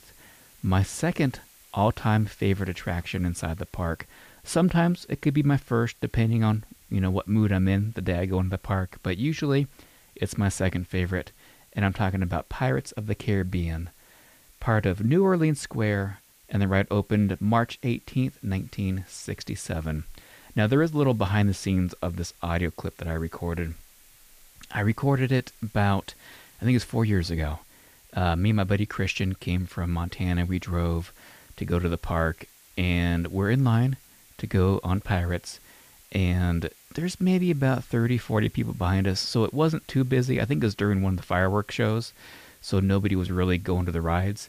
my second all-time favorite attraction inside the park. Sometimes it could be my first, depending on you know what mood I'm in the day I go into the park, but usually it's my second favorite and i'm talking about pirates of the caribbean part of new orleans square and the ride opened march 18th 1967 now there is a little behind the scenes of this audio clip that i recorded i recorded it about i think it was four years ago uh, me and my buddy christian came from montana we drove to go to the park and we're in line to go on pirates and there's maybe about 30, 40 people behind us. So it wasn't too busy. I think it was during one of the firework shows. So nobody was really going to the rides.